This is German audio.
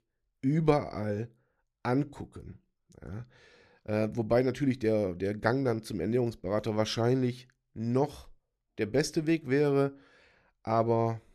überall angucken. Ja? Äh, wobei natürlich der, der Gang dann zum Ernährungsberater wahrscheinlich noch der beste Weg wäre. Aber